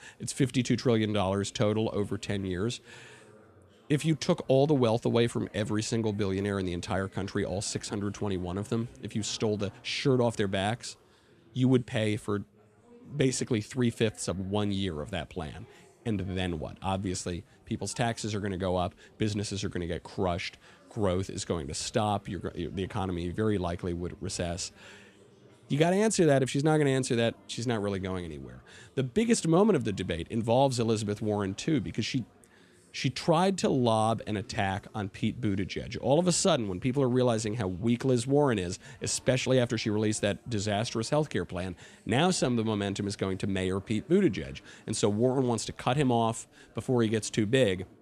it's $52 trillion total over 10 years if you took all the wealth away from every single billionaire in the entire country all 621 of them if you stole the shirt off their backs you would pay for basically three-fifths of one year of that plan and then what? Obviously, people's taxes are going to go up. Businesses are going to get crushed. Growth is going to stop. You're, the economy very likely would recess. You got to answer that. If she's not going to answer that, she's not really going anywhere. The biggest moment of the debate involves Elizabeth Warren, too, because she she tried to lob an attack on pete buttigieg all of a sudden when people are realizing how weak liz warren is especially after she released that disastrous healthcare plan now some of the momentum is going to mayor pete buttigieg and so warren wants to cut him off before he gets too big